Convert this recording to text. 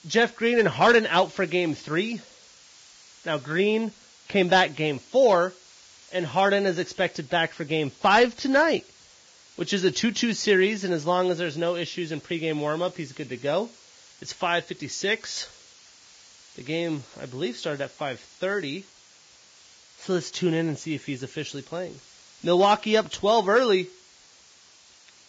jeff green and harden out for game three now green came back game four and harden is expected back for game five tonight which is a two-two series, and as long as there's no issues in pregame up, he's good to go. It's 5:56. The game, I believe, started at 5:30. So let's tune in and see if he's officially playing. Milwaukee up 12 early.